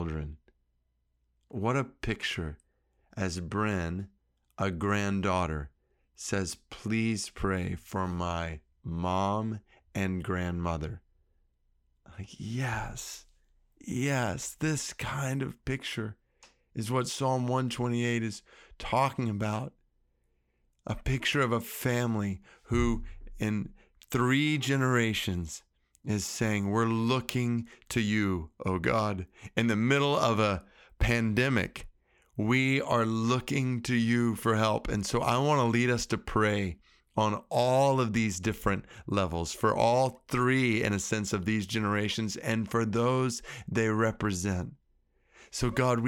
what a picture as bren, a granddaughter, says, please pray for my mom and grandmother. Like, yes, yes, this kind of picture is what psalm 128 is talking about. a picture of a family who, in three generations, is saying, We're looking to you, oh God. In the middle of a pandemic, we are looking to you for help. And so I want to lead us to pray on all of these different levels for all three, in a sense, of these generations and for those they represent. So, God,